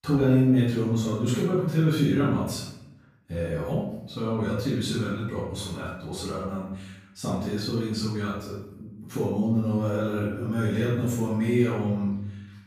tog han in mig i ett rum och sa du ska börja på TV4 Mats. Eh, ja, så jag och jag väldigt bra på Sonet och sådär men Samtidigt så insåg jag att förmånen, och, eller möjligheten att få med om